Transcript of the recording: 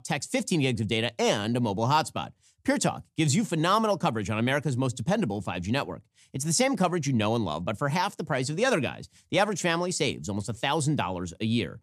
text 15 gigs of data and a mobile hotspot Pure Talk gives you phenomenal coverage on America's most dependable 5G network. It's the same coverage you know and love, but for half the price of the other guys. The average family saves almost $1,000 a year.